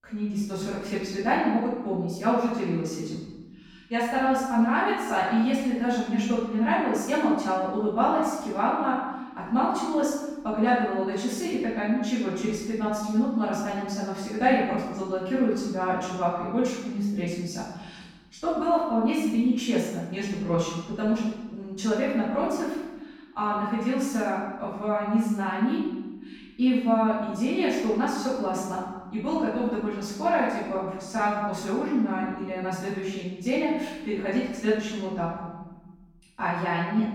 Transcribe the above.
книги 147 свиданий могут помнить, я уже делилась этим. Я старалась понравиться, и если даже мне что-то не нравилось, я молчала, улыбалась, кивала, отмалчивалась, поглядывала на часы и такая: ничего, через 15 минут мы расстанемся навсегда, я просто заблокирую тебя, чувак, и больше мы не встретимся. Что было вполне себе нечестно, между прочим, потому что человек, напротив, находился в незнании и в идее, что у нас все классно. И был готов довольно скоро, типа сразу после ужина или на следующей неделе, переходить к следующему этапу. А я нет.